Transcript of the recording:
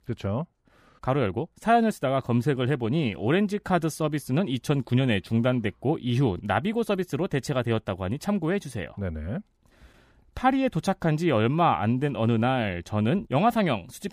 그렇죠. 가로 열고, 사연을 쓰다가 검색을 해보니 오렌지카드 서비스는 2009년에 중단됐고, 이후 나비고 서비스로 대체가 되었다고 하니 참고해 주세요. 네네. 파리에 도착한 지 얼마 안된 어느 날 저는 영화 상영 수집